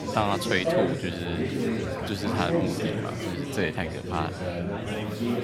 让他催吐，就是就是他的目的嘛，就是这也太可怕